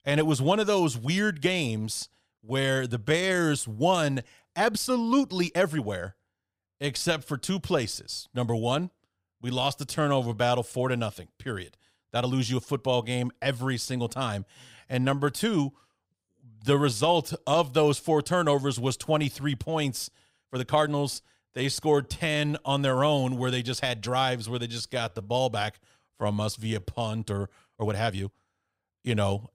And it was one of those weird games where the Bears won absolutely everywhere except for two places. Number one, we lost the turnover battle four to nothing, period. That'll lose you a football game every single time. And number two, the result of those four turnovers was twenty-three points for the Cardinals. They scored ten on their own, where they just had drives where they just got the ball back from us via punt or or what have you, you know.